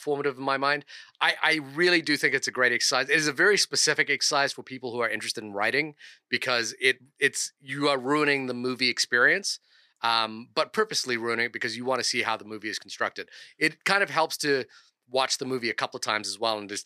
formative in my mind. I, I really do think it's a great exercise. It is a very specific exercise for people who are interested in writing because it it's you are ruining the movie experience. Um, but purposely ruining it because you want to see how the movie is constructed. It kind of helps to watch the movie a couple of times as well and just